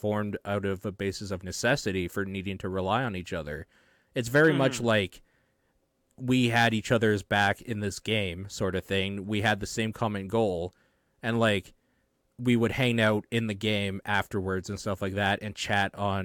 out of a basis of necessity for needing to rely on each other, it's very mm-hmm. much like we had each other's back in this game, sort of thing. We had the same common goal. And, like, we would hang out in the game afterwards and stuff like that and chat